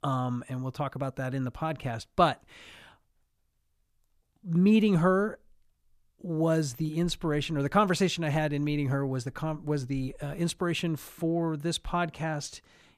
Um, and we'll talk about that in the podcast. But meeting her. Was the inspiration or the conversation I had in meeting her was the com- was the uh, inspiration for this podcast